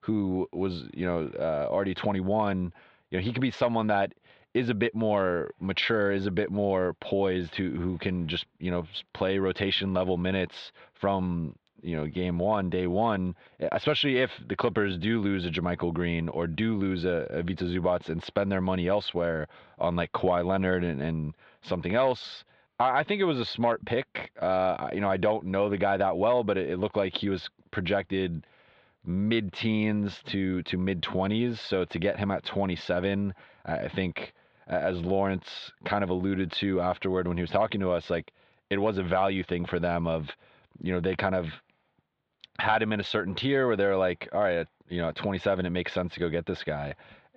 who was you know uh, already twenty one. You know he could be someone that. Is a bit more mature, is a bit more poised. Who who can just you know play rotation level minutes from you know game one, day one. Especially if the Clippers do lose a Jermichael Green or do lose a, a Vito Zubats and spend their money elsewhere on like Kawhi Leonard and, and something else. I, I think it was a smart pick. Uh, you know I don't know the guy that well, but it, it looked like he was projected mid teens to, to mid twenties. So to get him at twenty seven, I, I think. As Lawrence kind of alluded to afterward when he was talking to us, like it was a value thing for them, of you know, they kind of had him in a certain tier where they're like, all right, you know, at 27, it makes sense to go get this guy.